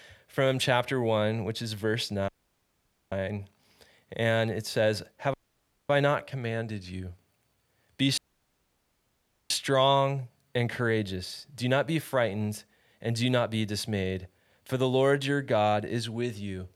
from chapter one, which is verse nine. And it says, Have I not commanded you? Be strong and courageous. Do not be frightened and do not be dismayed. For the Lord your God is with you